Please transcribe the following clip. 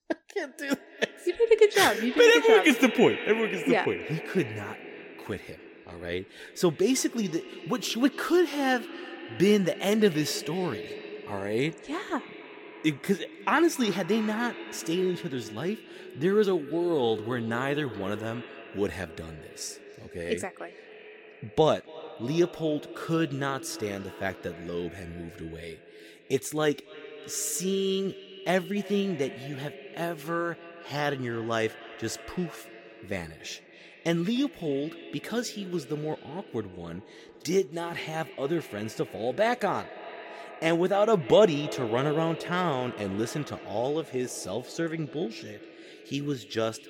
can't do. That you did a good job. You did but a good job. But everyone gets the point. Everyone gets the yeah. point. He could not quit him. All right. So basically, the what should, what could have been the end of his story. All right. Yeah. Because honestly, had they not stayed in each other's life, there is a world where neither one of them would have done this. Okay. Exactly. But Leopold could not stand the fact that Loeb had moved away. It's like seeing everything that you have ever had in your life just poof, vanish. And Leopold, because he was the more awkward one, did not have other friends to fall back on. And without a buddy to run around town and listen to all of his self serving bullshit, he was just